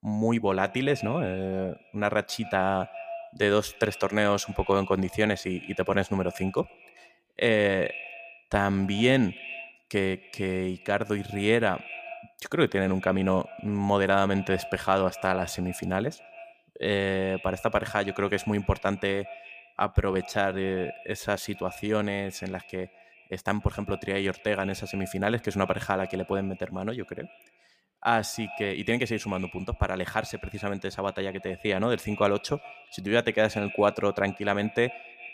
muy volátiles, ¿no? Eh, una rachita de dos, tres torneos un poco en condiciones, y, y te pones número 5. También que que Ricardo y Riera, yo creo que tienen un camino moderadamente despejado hasta las semifinales. Eh, Para esta pareja, yo creo que es muy importante aprovechar eh, esas situaciones en las que están, por ejemplo, Tria y Ortega en esas semifinales, que es una pareja a la que le pueden meter mano, yo creo. Así que. Y tienen que seguir sumando puntos para alejarse precisamente de esa batalla que te decía, ¿no? Del 5 al 8. Si tú ya te quedas en el 4 tranquilamente.